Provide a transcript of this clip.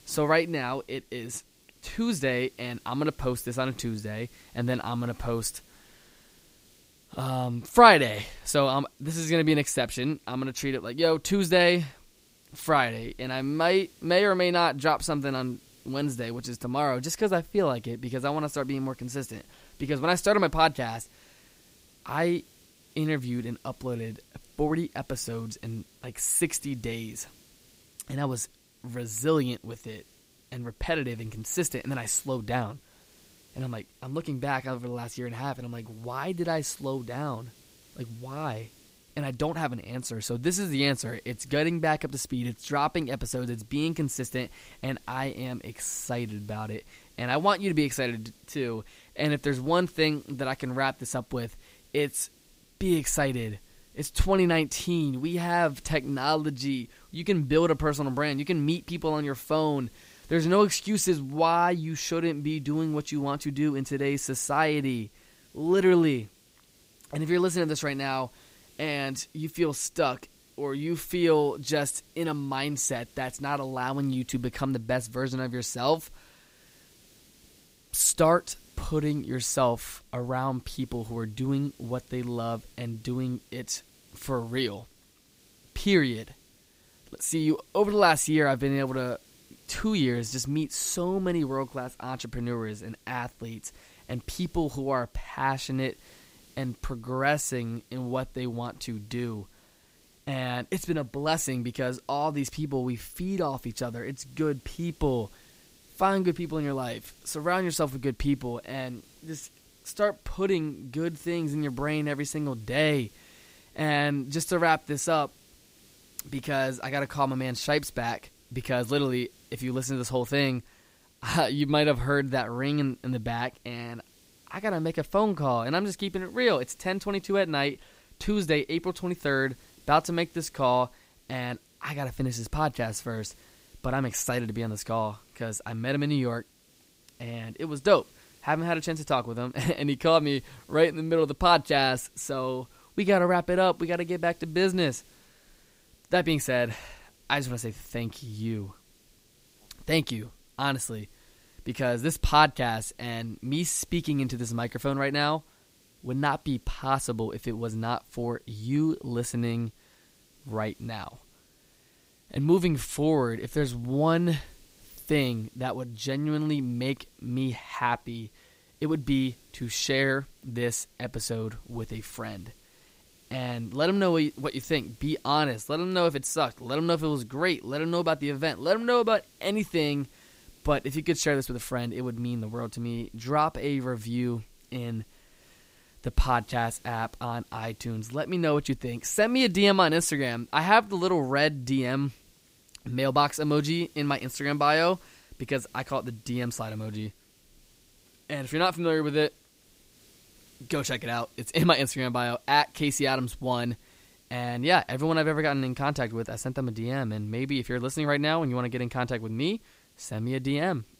So right now it is Tuesday, and I'm gonna post this on a Tuesday, and then I'm gonna post um, Friday. So um, this is gonna be an exception. I'm gonna treat it like yo Tuesday, Friday, and I might, may or may not drop something on. Wednesday, which is tomorrow, just cuz I feel like it because I want to start being more consistent. Because when I started my podcast, I interviewed and uploaded 40 episodes in like 60 days. And I was resilient with it and repetitive and consistent and then I slowed down. And I'm like, I'm looking back over the last year and a half and I'm like, why did I slow down? Like why? And I don't have an answer. So, this is the answer. It's getting back up to speed. It's dropping episodes. It's being consistent. And I am excited about it. And I want you to be excited too. And if there's one thing that I can wrap this up with, it's be excited. It's 2019. We have technology. You can build a personal brand. You can meet people on your phone. There's no excuses why you shouldn't be doing what you want to do in today's society. Literally. And if you're listening to this right now, and you feel stuck or you feel just in a mindset that's not allowing you to become the best version of yourself start putting yourself around people who are doing what they love and doing it for real period let's see you over the last year I've been able to two years just meet so many world class entrepreneurs and athletes and people who are passionate and progressing in what they want to do. And it's been a blessing because all these people we feed off each other. It's good people. Find good people in your life. Surround yourself with good people and just start putting good things in your brain every single day. And just to wrap this up because I got to call my man Shipes back because literally if you listen to this whole thing, uh, you might have heard that ring in, in the back and I got to make a phone call and I'm just keeping it real. It's 10:22 at night, Tuesday, April 23rd, about to make this call and I got to finish this podcast first, but I'm excited to be on this call cuz I met him in New York and it was dope. Haven't had a chance to talk with him and he called me right in the middle of the podcast, so we got to wrap it up. We got to get back to business. That being said, I just want to say thank you. Thank you, honestly. Because this podcast and me speaking into this microphone right now would not be possible if it was not for you listening right now. And moving forward, if there's one thing that would genuinely make me happy, it would be to share this episode with a friend and let them know what you think. Be honest. Let them know if it sucked. Let them know if it was great. Let them know about the event. Let them know about anything. But if you could share this with a friend, it would mean the world to me. Drop a review in the podcast app on iTunes. Let me know what you think. Send me a DM on Instagram. I have the little red DM mailbox emoji in my Instagram bio because I call it the DM slide emoji. And if you're not familiar with it, go check it out. It's in my Instagram bio at Casey One. And yeah, everyone I've ever gotten in contact with, I sent them a DM. And maybe if you're listening right now and you want to get in contact with me. Send me a DM.